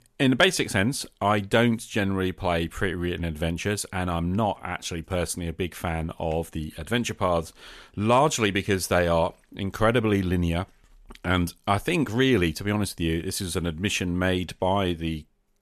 in a basic sense, I don't generally play pre written adventures, and I'm not actually personally a big fan of the adventure paths, largely because they are incredibly linear. And I think, really, to be honest with you, this is an admission made by the